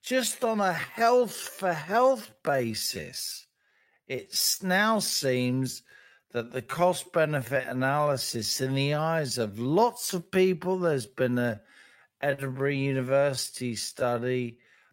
just on a health for health basis. It now seems that the cost-benefit analysis in the eyes of lots of people, there's been a Edinburgh University study,